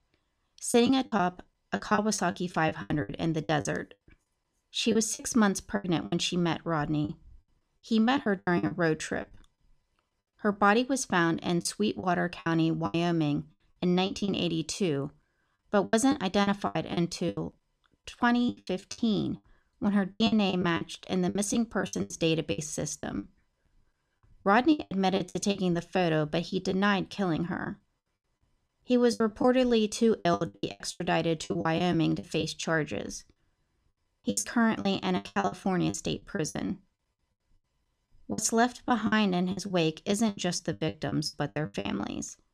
sitting atop a Kawasaki 500 in the desert. She was six months pregnant when she met Rodney. He met her during a road trip. Her body was found in Sweetwater County, Wyoming in 1982, but wasn't identified until 2015 when her DNA matched in the Missing Persons Database System. Rodney admitted to taking the photo, but he denied killing her. He was reportedly too ill to be extradited to Wyoming to face charges. He's currently in a California state prison. What's left behind in his wake isn't just the victims, but their families.